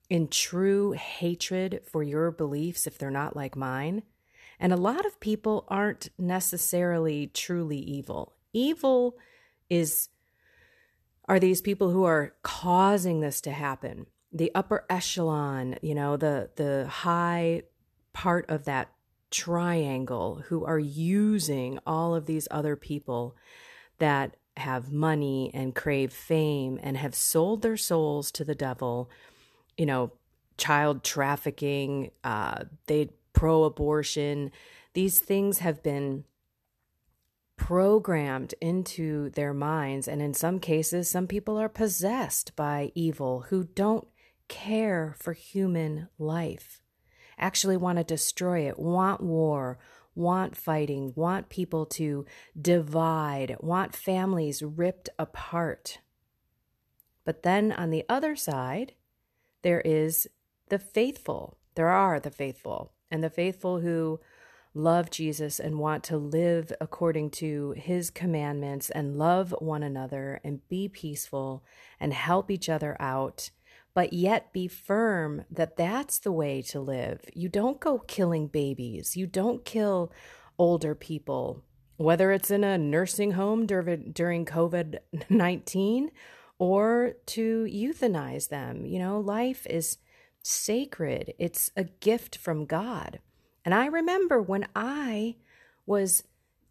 in true hatred for your beliefs if they're not like mine and a lot of people aren't necessarily truly evil evil is are these people who are causing this to happen the upper echelon you know the the high part of that triangle who are using all of these other people that have money and crave fame and have sold their souls to the devil you know child trafficking uh, they pro-abortion these things have been programmed into their minds and in some cases some people are possessed by evil who don't care for human life actually want to destroy it want war want fighting want people to divide want families ripped apart but then on the other side there is the faithful there are the faithful and the faithful who love Jesus and want to live according to his commandments and love one another and be peaceful and help each other out but yet be firm that that's the way to live. You don't go killing babies. You don't kill older people, whether it's in a nursing home during COVID 19 or to euthanize them. You know, life is sacred, it's a gift from God. And I remember when I was